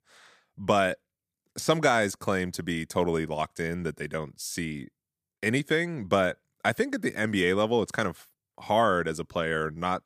But some guys claim to be totally locked in that they don't see anything. But I think at the NBA level, it's kind of hard as a player not